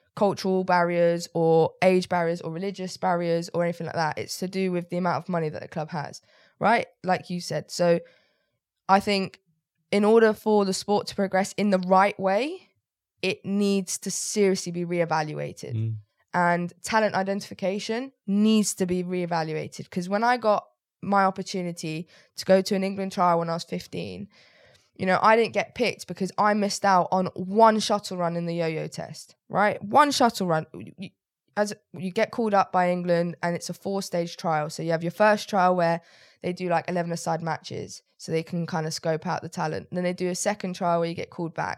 cultural barriers or age barriers or religious barriers or anything like that. It's to do with the amount of money that the club has, right? Like you said. So I think in order for the sport to progress in the right way, it needs to seriously be reevaluated. Mm. And talent identification needs to be reevaluated because when I got my opportunity to go to an England trial when I was fifteen, you know I didn't get picked because I missed out on one shuttle run in the yo-yo test. Right, one shuttle run. As you get called up by England, and it's a four-stage trial, so you have your first trial where they do like 11 aside side matches, so they can kind of scope out the talent. And then they do a second trial where you get called